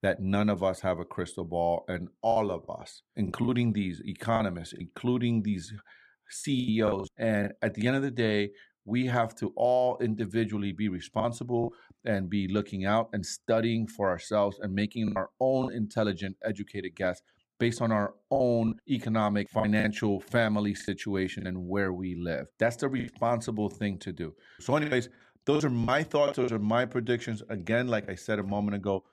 none of us have a crystal ball, and all of us, including these economists, including these CEOs. And at the end of the day, we have to all individually be responsible and be looking out and studying for ourselves and making our own intelligent, educated guess. Based on our own economic, financial, family situation and where we live. That's the responsible thing to do. So, anyways, those are my thoughts. Those are my predictions. Again, like I said a moment ago,